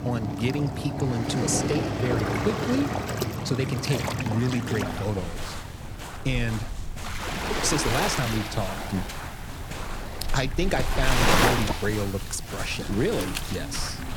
on getting people into a state very quickly so they can take really great photos. And since the last time we've talked, mm. I think I found the holy grail of expression. Really? Yes.